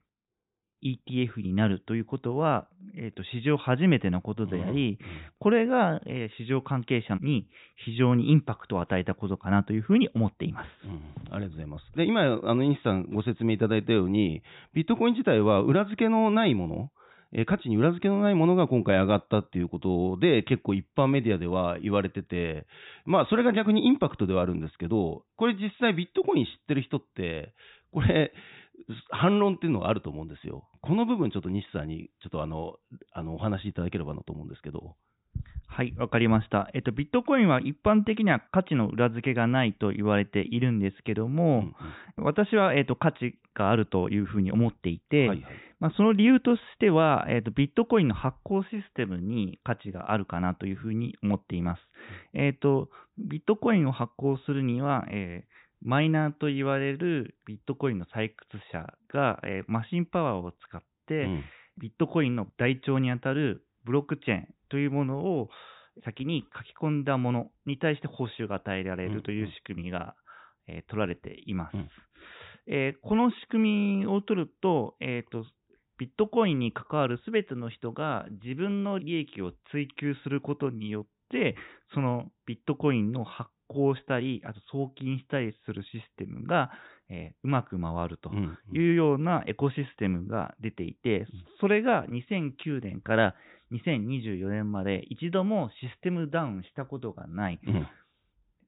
になるということは史上初めてのことであり、これが市場関係者に非常にインパクトを与えたことかなというふうに思っています。うん、ありがとうございます。で、今、あの、インシさんご説明いただいたように、ビットコイン自体は裏付けのないものえ、価値に裏付けのないものが今回上がったっていうことで結構一般メディアでは言われてて、まあそれが逆にインパクトではあるんですけど、これ実際ビットコイン知ってる人って、これ反論っていうのがあると思うんですよ。この部分ちょっと西さんにちょっとあの、あのお話しいただければなと思うんですけど。はい、わかりました。えっとビットコインは一般的には価値の裏付けがないと言われているんですけども、うん、私はえっと価値、があるといいううふうに思っていて、はいはいまあ、その理由としては、えーと、ビットコインの発行システムに価値があるかなというふうに思っています。えっ、ー、と、ビットコインを発行するには、えー、マイナーといわれるビットコインの採掘者が、えー、マシンパワーを使って、うん、ビットコインの台帳にあたるブロックチェーンというものを先に書き込んだものに対して報酬が与えられるという仕組みが、うんうん取られています、うんえー、この仕組みを取ると、えー、と、ビットコインに関わるすべての人が自分の利益を追求することによって、そのビットコインの発行したり、あと送金したりするシステムが、えー、うまく回るというようなエコシステムが出ていて、うんうん、それが2009年から2024年まで一度もシステムダウンしたことがない。うん